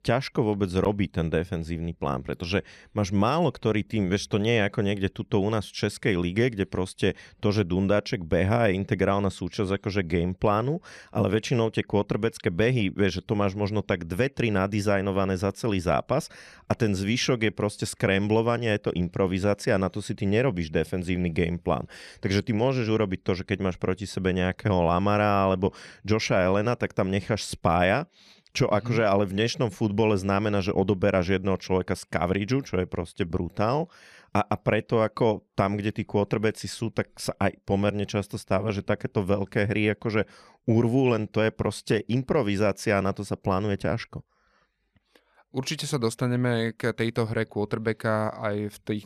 ťažko vôbec robí ten defenzívny plán, pretože máš málo ktorý tým, vieš, to nie je ako niekde tuto u nás v Českej lige, kde proste to, že Dundáček beha je integrálna súčasť akože game plánu, ale väčšinou tie behy, vieš, že to máš možno tak dve, tri nadizajnované za celý zápas a ten zvyšok je proste skremblovanie, je to improvizácia a na to si ty nerobíš defenzívny game plán. Takže ty môžeš urobiť to, že keď máš proti sebe nejakého lamara alebo Joša a Elena, tak tam necháš spája, čo akože ale v dnešnom futbole znamená, že odoberáš jednoho človeka z coverageu, čo je proste brutál a, a preto ako tam, kde tí kôtrbeci sú, tak sa aj pomerne často stáva, že takéto veľké hry akože urvú, len to je proste improvizácia a na to sa plánuje ťažko. Určite sa dostaneme k tejto hre quarterbacka aj v tých